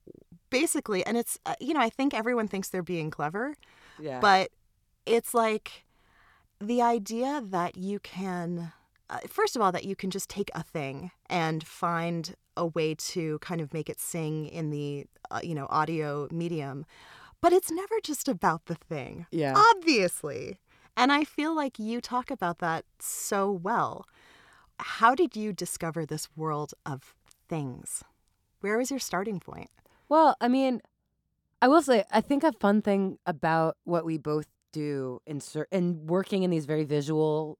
basically and it's uh, you know I think everyone thinks they're being clever Yeah. but it's like the idea that you can uh, first of all that you can just take a thing and find a way to kind of make it sing in the uh, you know audio medium but it's never just about the thing yeah obviously and i feel like you talk about that so well how did you discover this world of things Where is your starting point well i mean i will say i think a fun thing about what we both do in, ser- in working in these very visual